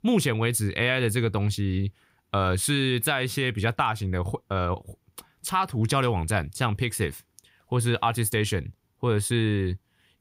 目前为止，AI 的这个东西。呃，是在一些比较大型的呃插图交流网站，像 Pixiv，或是 ArtStation，或者是